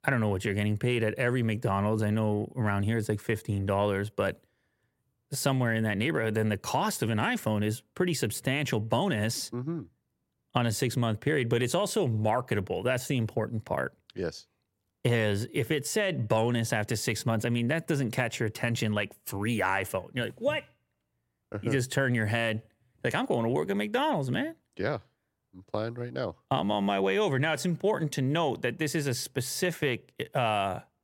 I don't know what you're getting paid at every McDonald's. I know around here it's like fifteen dollars, but somewhere in that neighborhood, then the cost of an iPhone is pretty substantial. Bonus mm-hmm. on a six month period, but it's also marketable. That's the important part. Yes, is if it said bonus after six months. I mean, that doesn't catch your attention like free iPhone. You're like, what? You just turn your head. Like, I'm going to work at McDonald's, man. Yeah. I'm playing right now. I'm on my way over. Now, it's important to note that this is a specific uh,